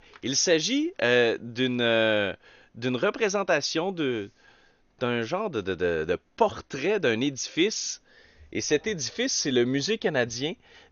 Il s'agit euh, d'une, euh, d'une représentation de, d'un genre de, de, de, de portrait d'un édifice, et cet édifice, c'est le Musée canadien